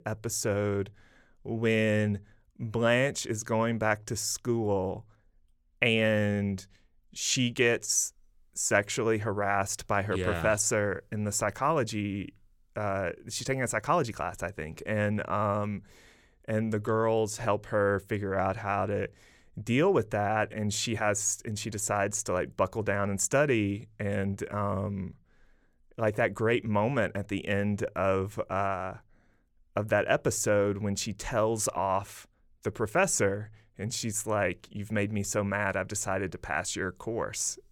episode when Blanche is going back to school, and she gets sexually harassed by her yeah. professor in the psychology. Uh, she's taking a psychology class, I think, and um, and the girls help her figure out how to deal with that, and she has and she decides to like buckle down and study, and. Um, like that great moment at the end of uh, of that episode when she tells off the professor and she's like, "You've made me so mad, I've decided to pass your course